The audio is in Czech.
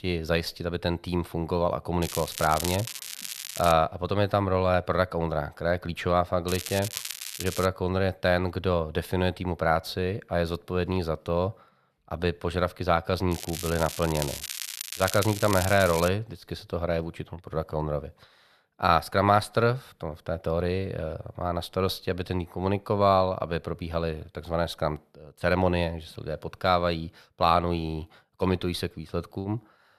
zajistit, aby ten tým fungoval a komunikoval správně. Uh, a potom je tam role Product Ownera, která je klíčová v aglitě, protože Product Owner je ten, kdo definuje týmu práci a je zodpovědný za to, aby požadavky zákazníků byly naplněny. Zákazník tam nehraje roli, vždycky se to hraje vůči tomu Product Ownerovi. A Scrum Master v té teorii má na starosti, aby ten jí komunikoval, aby probíhaly tzv. scrum ceremonie, že se lidé potkávají, plánují, komitují se k výsledkům,